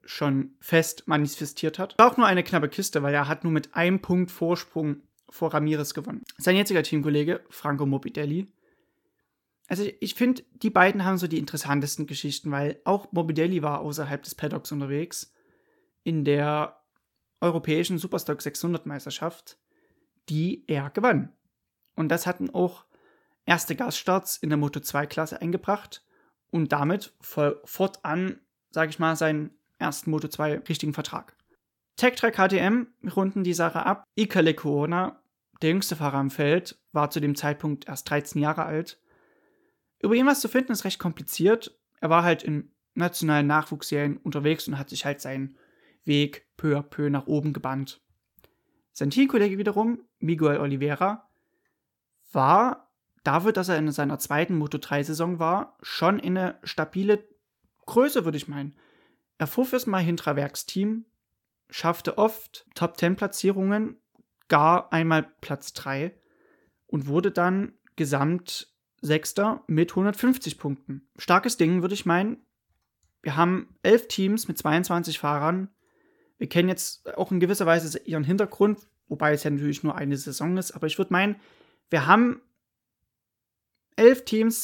schon fest manifestiert hat. Und auch nur eine knappe Kiste, weil er hat nur mit einem Punkt Vorsprung vor Ramirez gewonnen. Sein jetziger Teamkollege, Franco Mobidelli. Also ich finde, die beiden haben so die interessantesten Geschichten, weil auch Morbidelli war außerhalb des Paddocks unterwegs in der europäischen Superstock 600 Meisterschaft, die er gewann. Und das hatten auch erste Gaststarts in der Moto2-Klasse eingebracht und damit voll fortan, sage ich mal, seinen ersten Moto2-richtigen Vertrag. TechTrack KTM runden die Sache ab. Ikale Corona, der jüngste Fahrer am Feld, war zu dem Zeitpunkt erst 13 Jahre alt, über ihn was zu finden ist recht kompliziert. Er war halt in nationalen Nachwuchsserien unterwegs und hat sich halt seinen Weg peu à peu nach oben gebannt. Sein Teamkollege wiederum, Miguel Oliveira, war, dafür, dass er in seiner zweiten Moto3-Saison war, schon in eine stabile Größe, würde ich meinen. Er fuhr fürs Mahindra-Werksteam, schaffte oft top ten platzierungen gar einmal Platz 3 und wurde dann gesamt... Sechster mit 150 Punkten. Starkes Ding würde ich meinen. Wir haben elf Teams mit 22 Fahrern. Wir kennen jetzt auch in gewisser Weise ihren Hintergrund, wobei es ja natürlich nur eine Saison ist. Aber ich würde meinen, wir haben elf Teams,